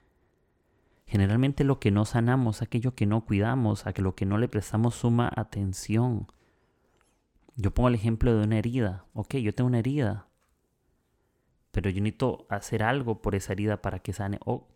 Generalmente lo que no sanamos, aquello que no cuidamos, aquello que no le prestamos suma atención. Yo pongo el ejemplo de una herida, ok, yo tengo una herida. Pero yo necesito hacer algo por esa herida para que sane. O